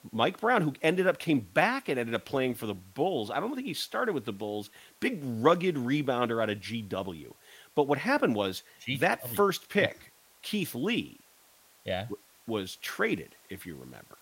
Mike Brown, who ended up came back and ended up playing for the Bulls. I don't think he started with the Bulls, big rugged rebounder out of GW. But what happened was G-W. that yeah. first pick, Keith Lee, yeah, w- was traded. If you remember,